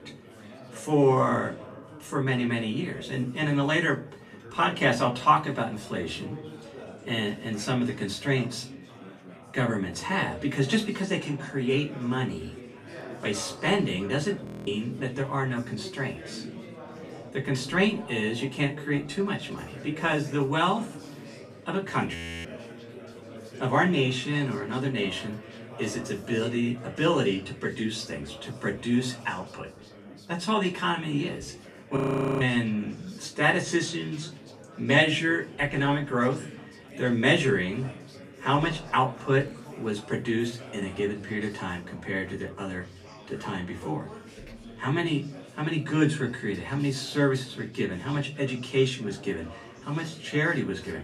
for for many, many years and and in a later podcast, I'll talk about inflation and, and some of the constraints governments have, because just because they can create money by spending doesn't mean that there are no constraints. The constraint is you can't create too much money because the wealth of a country of our nation or another nation. Is its ability, ability to produce things, to produce output. That's all the economy is. When, when statisticians measure economic growth, they're measuring how much output was produced in a given period of time compared to the other the time before. How many, how many goods were created? How many services were given? How much education was given? How much charity was